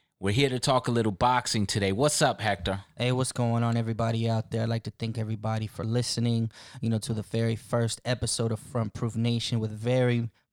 We're here to talk a little boxing today. What's up, Hector? Hey, what's going on everybody out there? I'd like to thank everybody for listening, you know, to the very first episode of Front Proof Nation with very